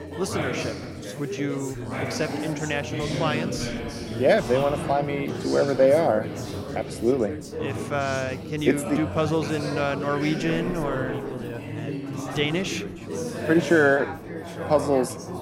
listenership, would you accept international clients? Yeah, if they want to fly me to wherever they are, absolutely. If uh, can you the... do puzzles in uh, Norwegian or Danish? Pretty sure puzzles